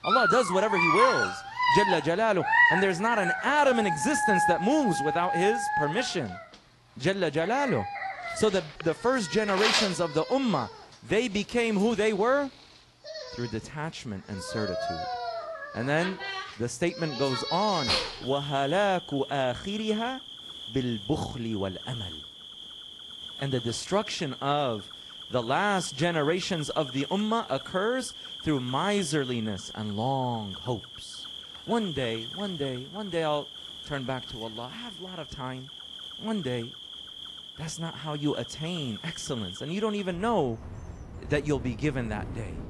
Allah does whatever He wills. Jalla جل jalalu. And there's not an atom in existence that moves without His permission. Jalla جل jalalu. So the, the first generations of the Ummah, they became who they were through detachment and certitude. And then the statement goes on. And the destruction of the last generations of the ummah occurs through miserliness and long hopes one day one day one day i'll turn back to allah i have a lot of time one day that's not how you attain excellence and you don't even know that you'll be given that day